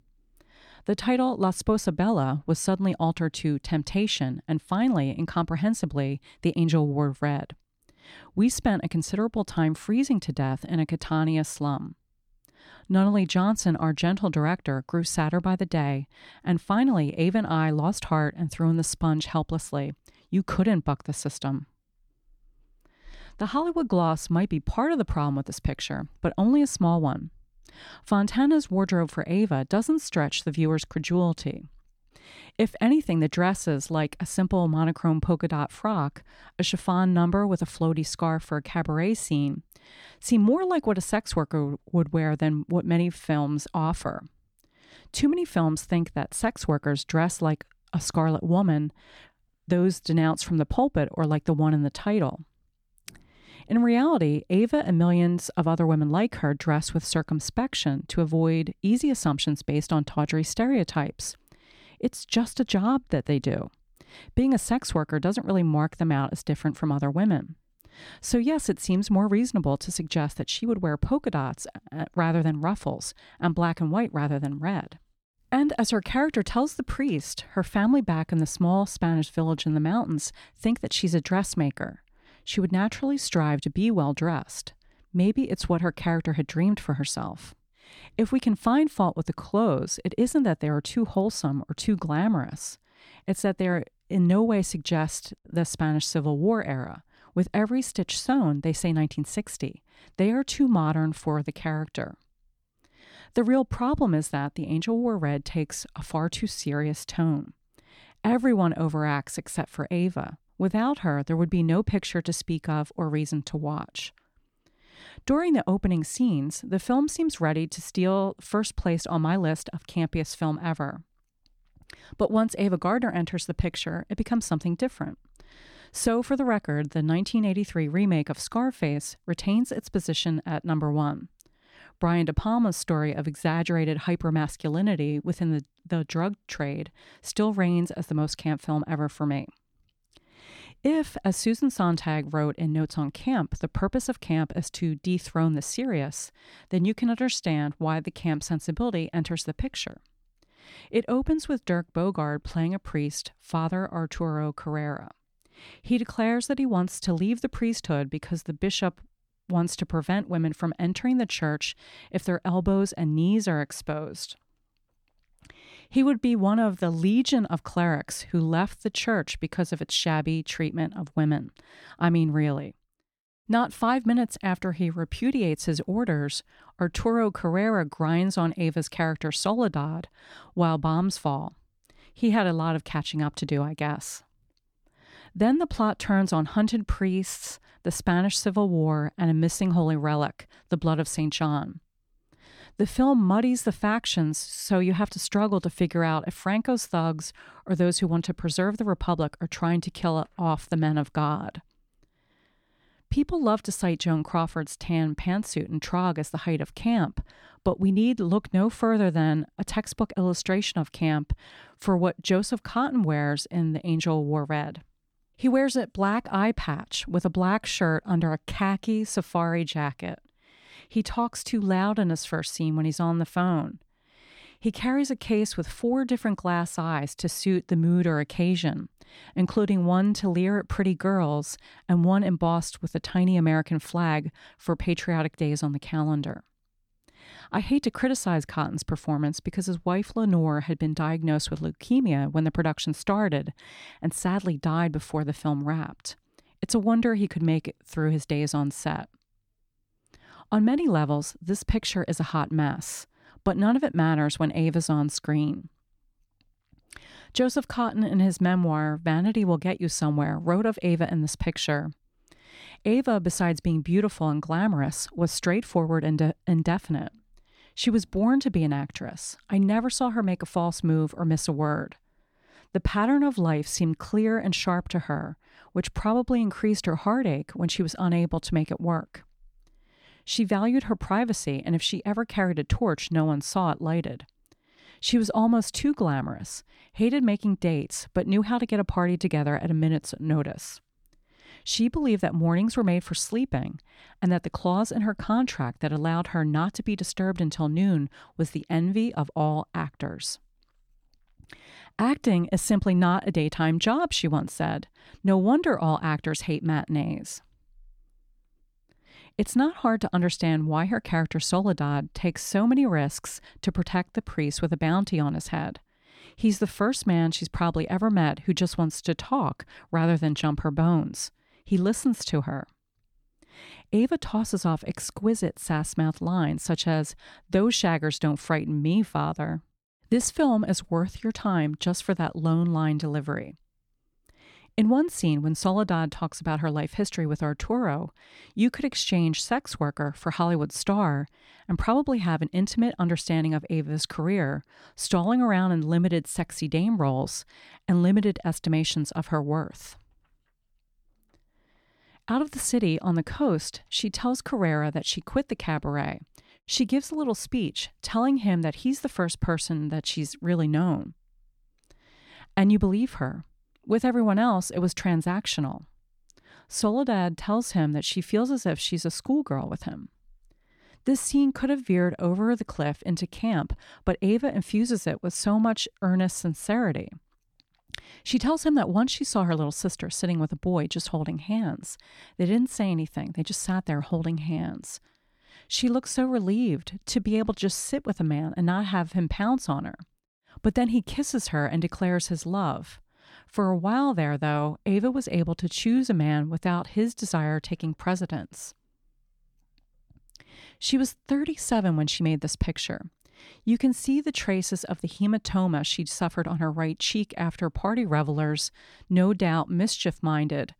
the title la sposa bella was suddenly altered to temptation and finally incomprehensibly the angel wore red. we spent a considerable time freezing to death in a catania slum Not only johnson our gentle director grew sadder by the day and finally ava and i lost heart and threw in the sponge helplessly you couldn't buck the system the hollywood gloss might be part of the problem with this picture but only a small one. Fontana's wardrobe for Ava doesn't stretch the viewer's credulity. If anything, the dresses, like a simple monochrome polka dot frock, a chiffon number with a floaty scarf for a cabaret scene, seem more like what a sex worker would wear than what many films offer. Too many films think that sex workers dress like a scarlet woman, those denounced from the pulpit, or like the one in the title. In reality, Ava and millions of other women like her dress with circumspection to avoid easy assumptions based on tawdry stereotypes. It's just a job that they do. Being a sex worker doesn't really mark them out as different from other women. So, yes, it seems more reasonable to suggest that she would wear polka dots rather than ruffles and black and white rather than red. And as her character tells the priest, her family back in the small Spanish village in the mountains think that she's a dressmaker. She would naturally strive to be well dressed. Maybe it's what her character had dreamed for herself. If we can find fault with the clothes, it isn't that they are too wholesome or too glamorous. It's that they are in no way suggest the Spanish Civil War era. With every stitch sewn, they say 1960. They are too modern for the character. The real problem is that The Angel Wore Red takes a far too serious tone. Everyone overacts except for Ava. Without her, there would be no picture to speak of or reason to watch. During the opening scenes, the film seems ready to steal first place on my list of campiest film ever. But once Ava Gardner enters the picture, it becomes something different. So, for the record, the 1983 remake of Scarface retains its position at number one. Brian De Palma's story of exaggerated hypermasculinity within the, the drug trade still reigns as the most camp film ever for me. If, as Susan Sontag wrote in Notes on Camp, the purpose of camp is to dethrone the serious, then you can understand why the camp sensibility enters the picture. It opens with Dirk Bogard playing a priest, Father Arturo Carrera. He declares that he wants to leave the priesthood because the bishop wants to prevent women from entering the church if their elbows and knees are exposed. He would be one of the legion of clerics who left the church because of its shabby treatment of women. I mean, really. Not five minutes after he repudiates his orders, Arturo Carrera grinds on Ava's character Soledad while bombs fall. He had a lot of catching up to do, I guess. Then the plot turns on hunted priests, the Spanish Civil War, and a missing holy relic, the blood of St. John. The film muddies the factions, so you have to struggle to figure out if Franco's thugs or those who want to preserve the Republic are trying to kill it off the men of God. People love to cite Joan Crawford's tan pantsuit and trog as the height of camp, but we need look no further than a textbook illustration of camp for what Joseph Cotton wears in The Angel Wore Red. He wears a black eye patch with a black shirt under a khaki safari jacket. He talks too loud in his first scene when he's on the phone. He carries a case with four different glass eyes to suit the mood or occasion, including one to leer at pretty girls and one embossed with a tiny American flag for patriotic days on the calendar. I hate to criticize Cotton's performance because his wife Lenore had been diagnosed with leukemia when the production started and sadly died before the film wrapped. It's a wonder he could make it through his days on set. On many levels, this picture is a hot mess, but none of it matters when Ava's on screen. Joseph Cotton, in his memoir, Vanity Will Get You Somewhere, wrote of Ava in this picture Ava, besides being beautiful and glamorous, was straightforward and de- indefinite. She was born to be an actress. I never saw her make a false move or miss a word. The pattern of life seemed clear and sharp to her, which probably increased her heartache when she was unable to make it work. She valued her privacy, and if she ever carried a torch, no one saw it lighted. She was almost too glamorous, hated making dates, but knew how to get a party together at a minute's notice. She believed that mornings were made for sleeping, and that the clause in her contract that allowed her not to be disturbed until noon was the envy of all actors. Acting is simply not a daytime job, she once said. No wonder all actors hate matinees. It's not hard to understand why her character Soledad takes so many risks to protect the priest with a bounty on his head. He's the first man she's probably ever met who just wants to talk rather than jump her bones. He listens to her. Ava tosses off exquisite sassmouth lines, such as, Those shaggers don't frighten me, father. This film is worth your time just for that lone line delivery. In one scene, when Soledad talks about her life history with Arturo, you could exchange sex worker for Hollywood star and probably have an intimate understanding of Ava's career, stalling around in limited sexy dame roles and limited estimations of her worth. Out of the city on the coast, she tells Carrera that she quit the cabaret. She gives a little speech telling him that he's the first person that she's really known. And you believe her. With everyone else, it was transactional. Soledad tells him that she feels as if she's a schoolgirl with him. This scene could have veered over the cliff into camp, but Ava infuses it with so much earnest sincerity. She tells him that once she saw her little sister sitting with a boy, just holding hands. They didn't say anything, they just sat there holding hands. She looks so relieved to be able to just sit with a man and not have him pounce on her. But then he kisses her and declares his love. For a while there, though, Ava was able to choose a man without his desire taking precedence. She was thirty-seven when she made this picture. You can see the traces of the hematoma she'd suffered on her right cheek after party revelers, no doubt mischief minded,